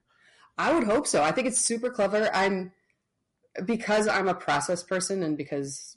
I would hope so. I think it's super clever. I'm because I'm a process person and because